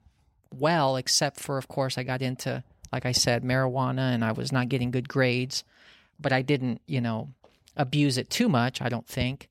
well except for of course i got into like i said marijuana and i was not getting good grades but i didn't you know abuse it too much i don't think